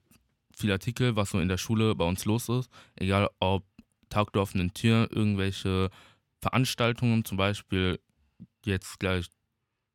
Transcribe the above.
viele Artikel, was so in der Schule bei uns los ist. Egal ob Tag der offenen Tür, irgendwelche Veranstaltungen, zum Beispiel jetzt gleich